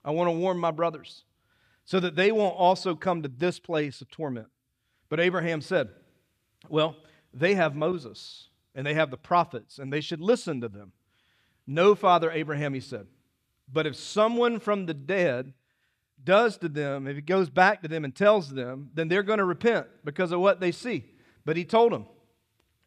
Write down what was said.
I want to warn my brothers so that they won't also come to this place of torment. But Abraham said, Well, they have Moses and they have the prophets and they should listen to them. No, Father Abraham, he said, but if someone from the dead does to them, if he goes back to them and tells them, then they're going to repent because of what they see. But he told them.